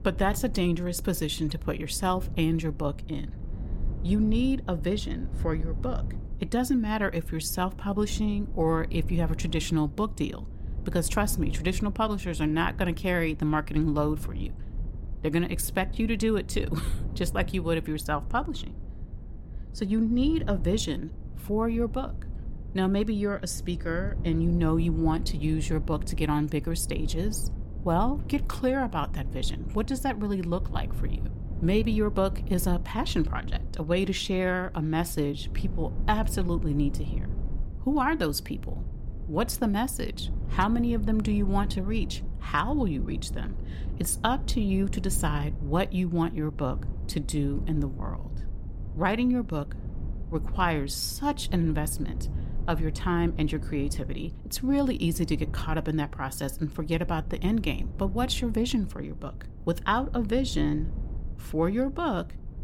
But that's a dangerous position to put yourself and your book in. You need a vision for your book. It doesn't matter if you're self publishing or if you have a traditional book deal, because trust me, traditional publishers are not gonna carry the marketing load for you. They're gonna expect you to do it too, just like you would if you're self publishing. So, you need a vision for your book. Now, maybe you're a speaker and you know you want to use your book to get on bigger stages. Well, get clear about that vision. What does that really look like for you? Maybe your book is a passion project, a way to share a message people absolutely need to hear. Who are those people? What's the message? How many of them do you want to reach? How will you reach them? It's up to you to decide what you want your book to do in the world. Writing your book requires such an investment of your time and your creativity. It's really easy to get caught up in that process and forget about the end game. But what's your vision for your book? Without a vision for your book,